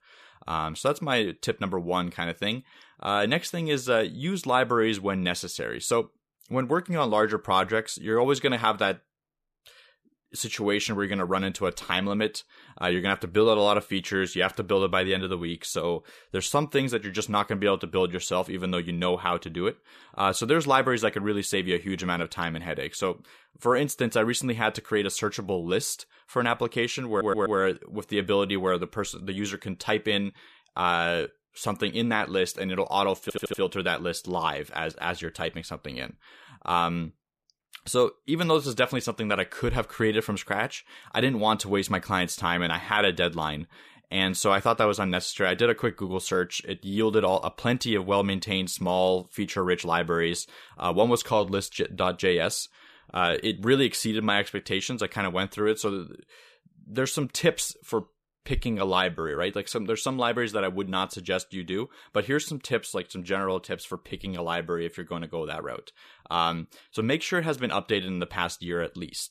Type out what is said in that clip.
Um, so that's my tip number one, kind of thing. Uh, next thing is uh, use libraries when necessary. So when working on larger projects, you're always going to have that situation where you're going to run into a time limit. Uh, you're going to have to build out a lot of features. You have to build it by the end of the week. So there's some things that you're just not going to be able to build yourself, even though you know how to do it. Uh, so there's libraries that can really save you a huge amount of time and headache. So for instance, I recently had to create a searchable list for an application where, with the ability where the person, the user can type in. Uh, something in that list, and it'll auto-filter that list live as as you're typing something in. Um, so even though this is definitely something that I could have created from scratch, I didn't want to waste my client's time, and I had a deadline, and so I thought that was unnecessary. I did a quick Google search; it yielded all a plenty of well-maintained, small, feature-rich libraries. Uh, one was called List.js. Uh, it really exceeded my expectations. I kind of went through it. So th- there's some tips for. Picking a library, right? Like, some there's some libraries that I would not suggest you do, but here's some tips, like some general tips for picking a library if you're going to go that route. Um, so make sure it has been updated in the past year at least.